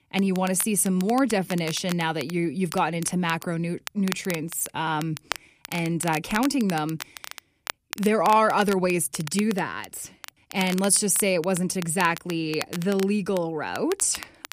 and you want to see some more definition now that you you've gotten into macronutrients nutrients um, and uh, counting them, there are other ways to do that. And let's just say it wasn't exactly the legal route."